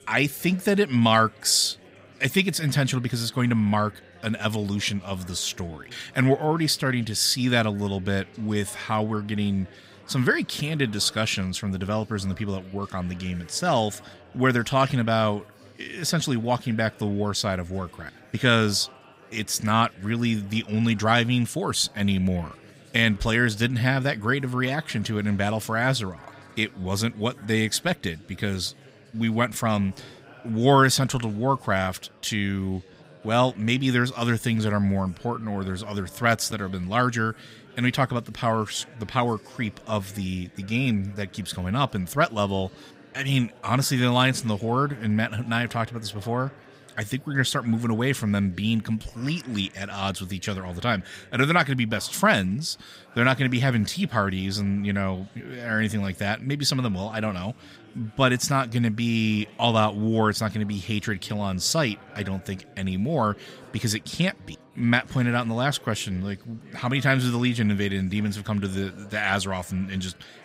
I think that it marks, I think it's intentional because it's going to mark an evolution of the story. And we're already starting to see that a little bit with how we're getting. Some very candid discussions from the developers and the people that work on the game itself, where they're talking about essentially walking back the war side of Warcraft because it's not really the only driving force anymore, and players didn't have that great of a reaction to it in battle for Azeroth. It wasn't what they expected because we went from war central to Warcraft to well, maybe there's other things that are more important or there's other threats that have been larger. And we talk about the power, the power creep of the the game that keeps going up in threat level. I mean, honestly, the Alliance and the Horde, and Matt and I have talked about this before. I think we're gonna start moving away from them being completely at odds with each other all the time. I know they're not gonna be best friends. They're not gonna be having tea parties and you know, or anything like that. Maybe some of them will, I don't know. But it's not gonna be all out war, it's not gonna be hatred kill on sight, I don't think anymore, because it can't be. Matt pointed out in the last question, like how many times have the Legion invaded and demons have come to the the Azeroth and, and just